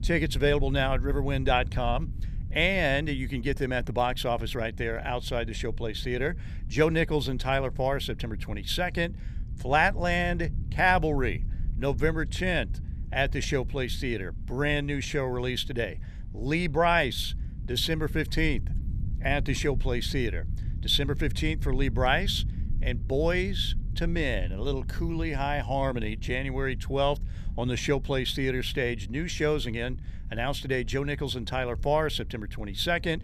Tickets available now at Riverwind.com. And you can get them at the box office right there outside the Showplace Theater. Joe Nichols and Tyler Farr, September 22nd. Flatland Cavalry, November 10th at the Showplace Theater. Brand new show released today. Lee Bryce, December 15th at the Showplace Theater. December 15th for Lee Bryce and Boys. To Men, a little coolie high harmony, January 12th on the Showplace Theater stage. New shows again announced today Joe Nichols and Tyler Farr, September 22nd,